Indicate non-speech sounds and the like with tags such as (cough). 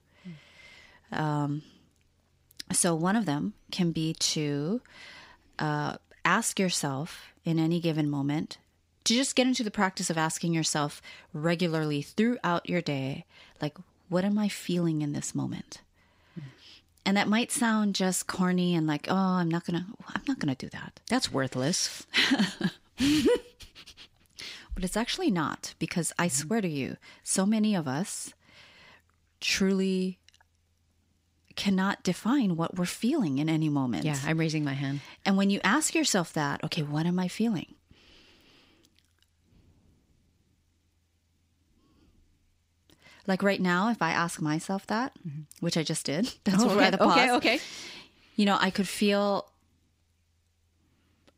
Mm-hmm. Um, so one of them can be to uh, ask yourself in any given moment to just get into the practice of asking yourself regularly throughout your day like what am i feeling in this moment mm. and that might sound just corny and like oh i'm not going to i'm not going to do that that's worthless (laughs) (laughs) but it's actually not because i yeah. swear to you so many of us truly cannot define what we're feeling in any moment yeah i'm raising my hand and when you ask yourself that okay what am i feeling like right now if i ask myself that mm-hmm. which i just did that's okay. what the pause. okay okay you know i could feel